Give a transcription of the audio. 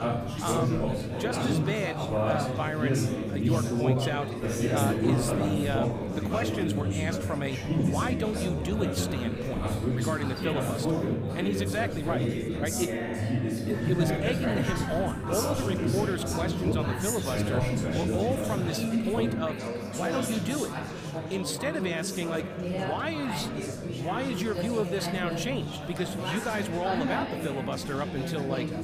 Um, just as bad, uh, Byron York points out. Uh, is the um, the questions were asked from a why don't you do it standpoint regarding the filibuster and he's exactly right right it, it it was egging him on all of the reporter's questions on the filibuster were all from this point of why don't you do it instead of asking like why is why is your view of this now changed because you guys were all about the filibuster up until like